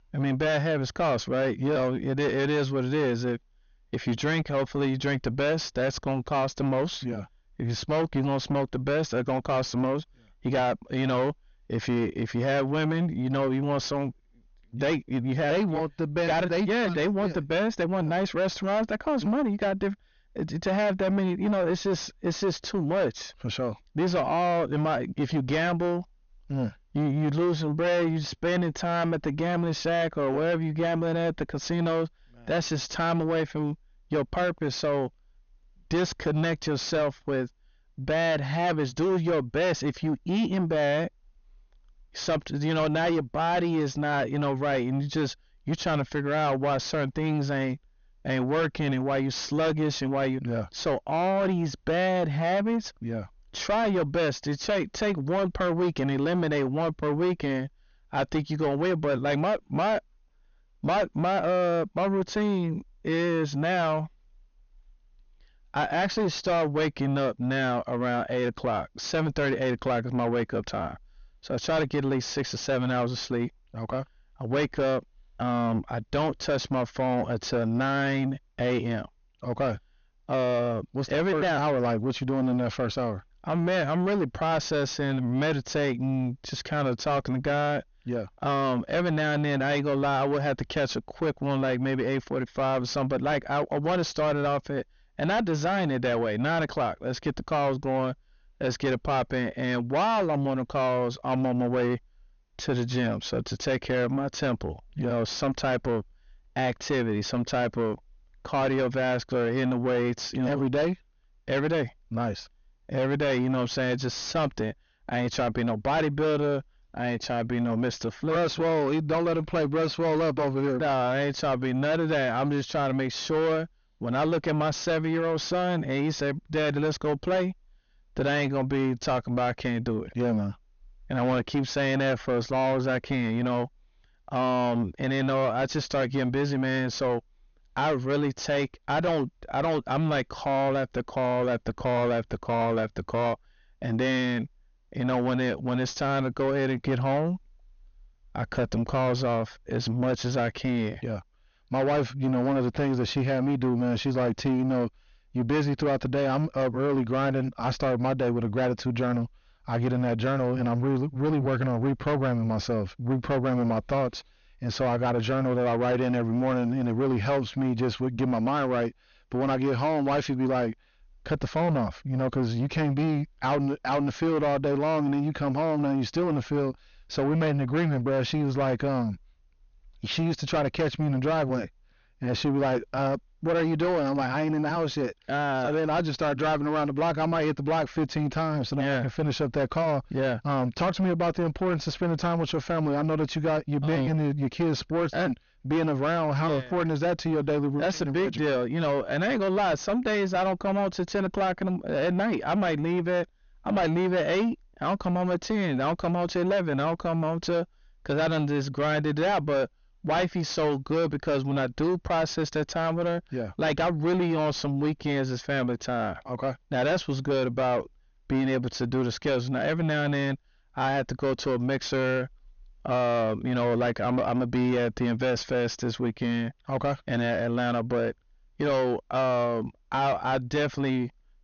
I mean bad habits cost, right? Yeah. You know, it, it is what it is. If, if you drink, hopefully you drink the best, that's gonna cost the most. Yeah. If you smoke, you're gonna smoke the best, that's gonna cost the most. Yeah. You got you know, if you if you have women, you know you want some they you have they you, want the best. Gotta, they yeah, to, they want yeah. the best. They want nice restaurants. That costs yeah. money. You got different to have that many, you know, it's just it's just too much. For sure, these are all in my. If you gamble, mm. you you losing bread. You're spending time at the gambling shack or wherever you gambling at the casinos. Man. That's just time away from your purpose. So disconnect yourself with bad habits. Do your best. If you eating bad, something you know now your body is not you know right, and you just you're trying to figure out why certain things ain't. Ain't working and why you sluggish and why you. Yeah. So all these bad habits. Yeah. Try your best to take, take one per week and eliminate one per week. And I think you're going to win. But like my, my, my, my, my, uh my routine is now. I actually start waking up now around eight o'clock, seven thirty, eight o'clock is my wake up time. So I try to get at least six or seven hours of sleep. OK, I wake up. Um, I don't touch my phone until nine AM. Okay. Uh what's the first now, hour? Like what you doing in that first hour? I'm man, I'm really processing, meditating, just kind of talking to God. Yeah. Um, every now and then I ain't gonna lie, I will have to catch a quick one like maybe eight forty five or something. But like I, I wanna start it off at and I design it that way. Nine o'clock. Let's get the calls going. Let's get it popping. And while I'm on the calls, I'm on my way. To the gym, so to take care of my temple. Yeah. You know, some type of activity, some type of cardiovascular in the weights, you every know. Every day? Every day. Nice. Every day, you know what I'm saying? Just something. I ain't trying to be no bodybuilder. I ain't trying to be no Mr. Flip. Breastwell. He don't let him play swell up over here. No, I ain't trying to be none of that. I'm just trying to make sure when I look at my seven year old son and he said, Daddy, let's go play, that I ain't gonna be talking about I can't do it. Yeah, man. And I want to keep saying that for as long as I can, you know. Um, and then, know uh, I just start getting busy, man. So I really take I don't I don't I'm like call after call after call after call after call. And then, you know, when it when it's time to go ahead and get home, I cut them calls off as much as I can. Yeah, my wife, you know, one of the things that she had me do, man. She's like, T, you know, you are busy throughout the day. I'm up early grinding. I start my day with a gratitude journal. I get in that journal and I'm really really working on reprogramming myself, reprogramming my thoughts. And so I got a journal that I write in every morning and it really helps me just get my mind right. But when I get home, wifey be like, "Cut the phone off." You know, cuz you can't be out in the out in the field all day long and then you come home and then you're still in the field. So we made an agreement, bro. She was like, um, she used to try to catch me in the driveway. And she would be like, "Up, uh, what are you doing? I'm like I ain't in the house yet. Uh, so then I just start driving around the block. I might hit the block 15 times so then yeah. I can finish up that call. Yeah. Um, talk to me about the importance of spending time with your family. I know that you got you're being uh-huh. into your kids' sports that, and being around. How yeah. important is that to your daily routine? That's a big retirement? deal, you know. And I ain't gonna lie. Some days I don't come home to 10 o'clock in the, at night. I might leave at I might leave at eight. I don't come home at 10. I don't come home to 11. I I'll come home to because I done just grinded it out. But wifey's so good because when I do process that time with her, yeah, like I really on some weekends is family time. Okay, now that's what's good about being able to do the schedules. Now every now and then I have to go to a mixer, um, you know, like I'm a, I'm gonna be at the Invest Fest this weekend, okay, in Atlanta. But you know, um, I I definitely